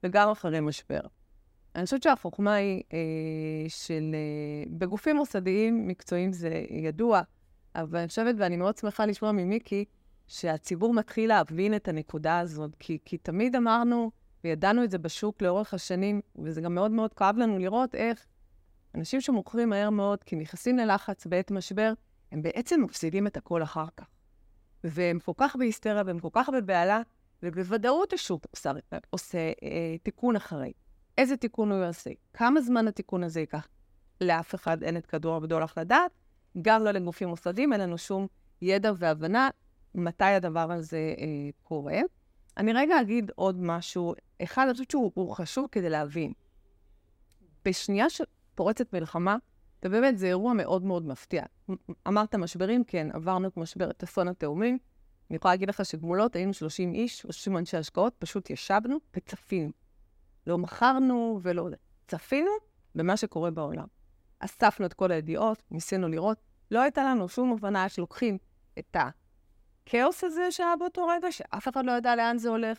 וגם אחרי משבר. אני חושבת שהחוכמה היא אה, של... אה, בגופים מוסדיים מקצועיים זה ידוע, אבל אני חושבת ואני מאוד שמחה לשמוע ממיקי שהציבור מתחיל להבין את הנקודה הזאת, כי, כי תמיד אמרנו וידענו את זה בשוק לאורך השנים, וזה גם מאוד מאוד כאב לנו לראות איך אנשים שמוכרים מהר מאוד, כי נכנסים ללחץ בעת משבר, הם בעצם מפסידים את הכל אחר כך. והם כל כך בהיסטריה והם כל כך בבהלה, ובוודאות השופר עושה תיקון אחרי. איזה תיקון הוא יעשה? כמה זמן התיקון הזה ייקח? לאף אחד אין את כדור הבדור הלך לדעת? גם לא לגופים מוסדיים? אין לנו שום ידע והבנה מתי הדבר הזה קורה? אני רגע אגיד עוד משהו אחד, אני חושבת שהוא חשוב כדי להבין. בשנייה שפורצת מלחמה, ובאמת, זה אירוע מאוד מאוד מפתיע. מ- אמרת משברים, כן, עברנו את משברת אסון התאומים. אני יכולה להגיד לך שגמולות, היינו 30 איש או 30 אנשי השקעות, פשוט ישבנו וצפינו. לא מכרנו ולא... צפינו במה שקורה בעולם. אספנו את כל הידיעות, ניסינו לראות, לא הייתה לנו שום הבנה שלוקחים את הכאוס הזה שהיה באותו רגע, שאף אחד לא ידע לאן זה